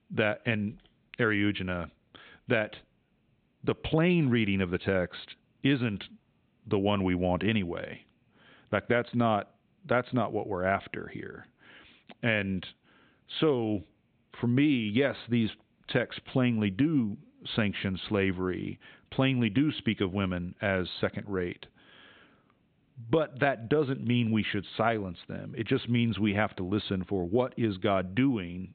that and Ariugena. That the plain reading of the text isn't the one we want anyway. Like that's not, that's not what we're after here. And so for me, yes, these texts plainly do sanction slavery, plainly do speak of women as second-rate. But that doesn't mean we should silence them. It just means we have to listen for what is God doing